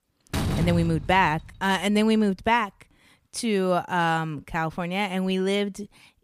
and then we moved back, uh, and then we moved back to um, California, and we lived